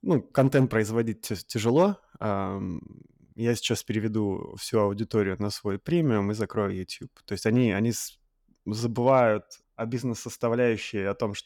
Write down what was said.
ну, контент производить тяжело. Я сейчас переведу всю аудиторию на свой премиум и закрою YouTube. То есть они, они забывают о бизнес-составляющей о том,